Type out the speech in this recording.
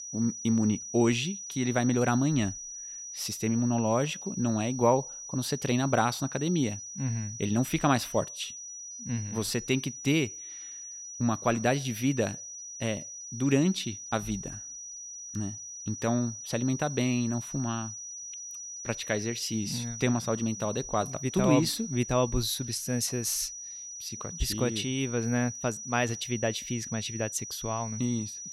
imune hoje que ele vai melhorar amanhã. Sistema imunológico não é igual quando você treina braço na academia. Uhum. Ele não fica mais forte. Uhum. Você tem que ter uma qualidade de vida é, durante a vida. Né? Então, se alimentar bem, não fumar, praticar exercício, é. ter uma saúde mental adequada, tá? tudo a... isso... Evitar o abuso de substâncias psicoativas, psicoativas né? Faz mais atividade física, mais atividade sexual, né? Isso.